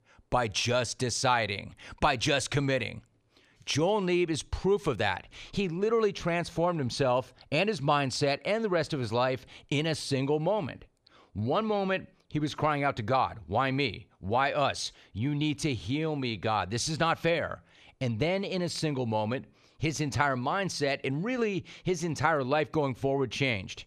By just deciding, by just committing joel neeb is proof of that he literally transformed himself and his mindset and the rest of his life in a single moment one moment he was crying out to god why me why us you need to heal me god this is not fair and then in a single moment his entire mindset and really his entire life going forward changed